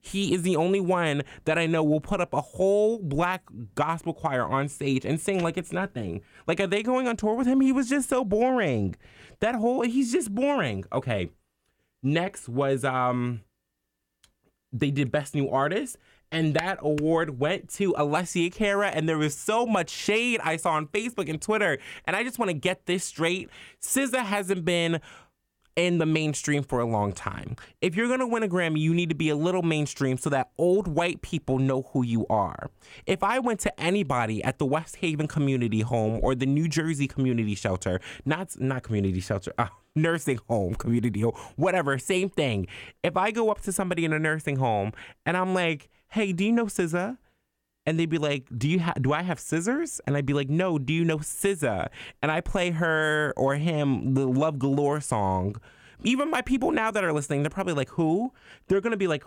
he is the only one that I know will put up a whole black gospel choir on stage and sing like it's nothing. Like, are they going on tour with him? He was just so boring. That whole, he's just boring. Okay. Next was um, they did best new artist, and that award went to Alessia Cara, and there was so much shade I saw on Facebook and Twitter, and I just want to get this straight: SZA hasn't been. In the mainstream for a long time. If you're gonna win a Grammy, you need to be a little mainstream so that old white people know who you are. If I went to anybody at the West Haven Community Home or the New Jersey Community Shelter, not not community shelter, uh, nursing home, community home, whatever, same thing. If I go up to somebody in a nursing home and I'm like, "Hey, do you know SZA?" And they'd be like, "Do you ha- Do I have scissors?" And I'd be like, "No. Do you know SZA?" And I play her or him the "Love Galore" song. Even my people now that are listening, they're probably like, "Who?" They're gonna be like,